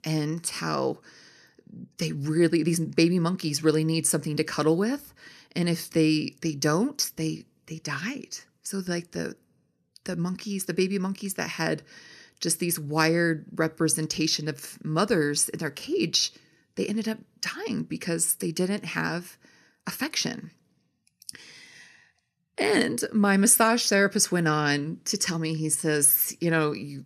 and how they really these baby monkeys really need something to cuddle with and if they they don't they they died so like the the monkeys the baby monkeys that had just these wired representation of mothers in their cage they ended up dying because they didn't have Affection, and my massage therapist went on to tell me, he says, you know, you